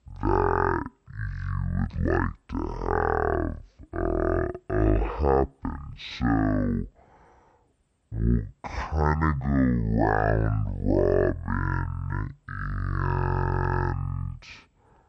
that you would like to have uh, uh happen so We'll kind of go round robin, and